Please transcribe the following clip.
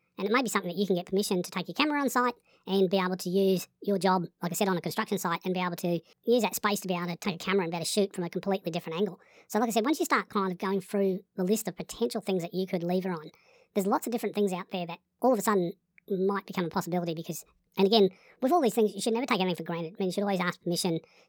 and it may be something that you can get permission to take your camera on site and be able to use your job, like I said, on a construction site and be able to use that space to be able to take a camera and better shoot from a completely different angle. So, like I said, once you start kind of going through the list of potential things that you could lever on, there's lots of different things out there that all of a sudden might become a possibility because. And again, with all these things, you should never take anything for granted. I mean, you should always ask permission.